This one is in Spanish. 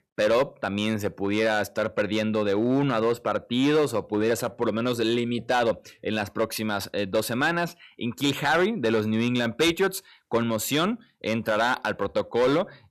pero también se pudiera estar perdiendo de uno a dos partidos o pudiera estar por lo menos limitado en las próximas eh, dos semanas. En Kill Harry de los New England Patriots, con moción, entrará al protocolo